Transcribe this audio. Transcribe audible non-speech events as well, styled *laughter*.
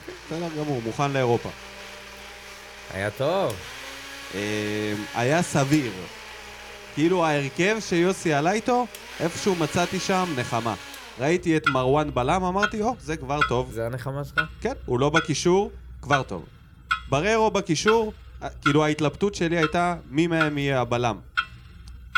בסדר okay. גמור, מוכן לאירופה. היה טוב. Um, היה סביר. *laughs* כאילו ההרכב שיוסי עלה איתו, איפשהו מצאתי שם, נחמה. ראיתי את מרואן בלם, אמרתי, או, oh, זה כבר טוב. זה הנחמה שלך? כן, הוא לא בקישור, כבר טוב. ברר או בקישור, כאילו ההתלבטות שלי הייתה, מי מהם יהיה הבלם.